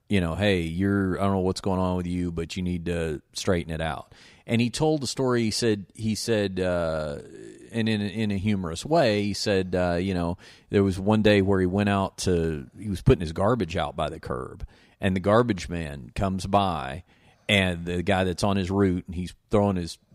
You know, hey, you're—I don't know what's going on with you, but you need to straighten it out. And he told the story. He said, he said, uh, and in a, in a humorous way, he said, uh, you know, there was one day where he went out to—he was putting his garbage out by the curb and the garbage man comes by and the guy that's on his route and he's throwing his